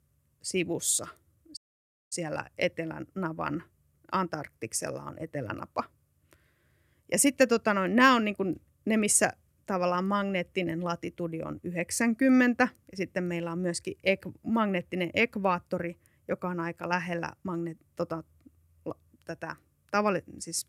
sivussa siellä etelän navan. Antarktiksella on etelänapa. Ja sitten tota nämä on niin kuin ne, missä tavallaan magneettinen latitudi on 90, ja sitten meillä on myöskin ek, magneettinen ekvaattori, joka on aika lähellä magne, tota, tätä tavalla, siis